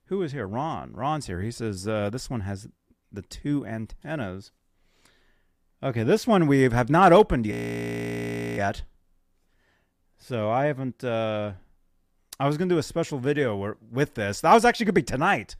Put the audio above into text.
who is here ron ron's here he says uh, this one has the two antennas okay this one we have not opened yet so i haven't uh, I was gonna do a special video where, with this. That was actually gonna to be tonight,